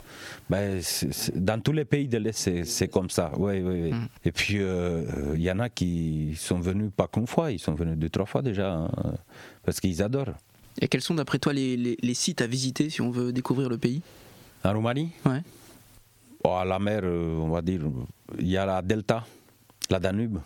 dans tous les pays de l'Est, c'est, c'est comme ça. Ouais, ouais. Mmh. Et puis, il euh, y en a qui sont venus pas qu'une fois, ils sont venus deux, trois fois déjà, hein, parce qu'ils adorent. Et quels sont, d'après toi, les, les, les sites à visiter, si on veut découvrir le pays En Roumanie Oui. Oh, à la mer, on va dire, il y a la delta, la Danube.